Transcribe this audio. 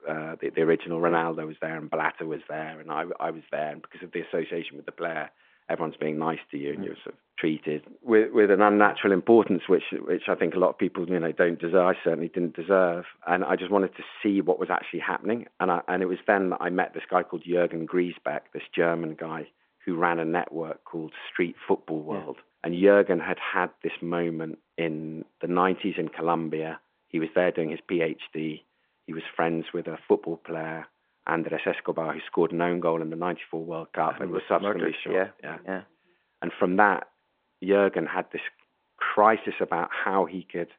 the, the original Ronaldo was there and Blatter was there and I, I was there. And because of the association with the player, everyone's being nice to you and yeah. you're sort of treated with, with an unnatural importance, which, which I think a lot of people, you know, don't deserve, certainly didn't deserve. And I just wanted to see what was actually happening. And, I, and it was then that I met this guy called Jürgen Griesbeck, this German guy who ran a network called Street Football World. Yeah. And Jürgen had had this moment in the 90s in Colombia he was there doing his phd he was friends with a football player andres escobar who scored an own goal in the 94 world cup and, and was, was subsequently murdered. shot yeah. Yeah. Yeah. and from that jürgen had this crisis about how he could